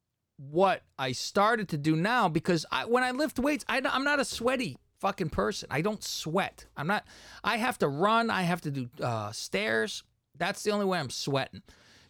what I started to do now, because I when I lift weights, I, I'm not a sweaty fucking person. I don't sweat. I'm not. I have to run. I have to do uh, stairs. That's the only way I'm sweating.